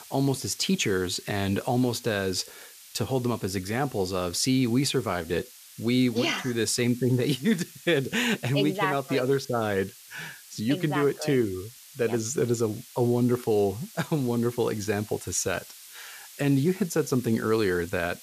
almost as teachers and almost as to hold them up as examples of, see, we survived it. We went yeah. through the same thing that you did and exactly. we came out the other side. So you exactly. can do it too. That yeah. is, that is a, a wonderful, a wonderful example to set. And you had said something earlier that,